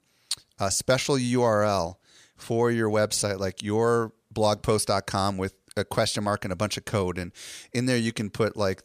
a special URL for your website, like your blogpost.com with a question mark and a bunch of code and in there you can put like